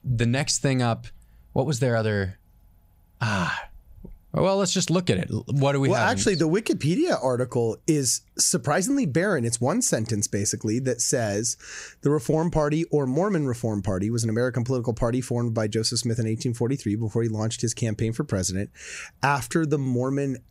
the next thing up, what was their other ah. Well, let's just look at it. What do we well, have? Well, actually, the Wikipedia article is surprisingly barren. It's one sentence basically that says the Reform Party or Mormon Reform Party was an American political party formed by Joseph Smith in 1843 before he launched his campaign for president. After the Mormon